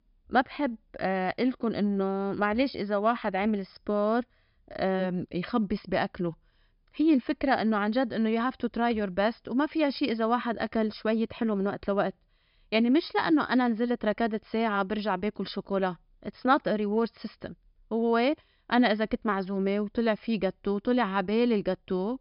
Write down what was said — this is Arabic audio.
ما بحب uh, لكم انه معليش اذا واحد عمل سبور um, يخبص باكله هي الفكره انه عن جد انه يو هاف تو تراي يور بيست وما فيها شيء اذا واحد اكل شويه حلو من وقت لوقت يعني مش لانه انا نزلت ركضت ساعه برجع باكل شوكولا اتس نوت سيستم هو انا اذا كنت معزومه وطلع في جاتو طلع على بالي الجاتو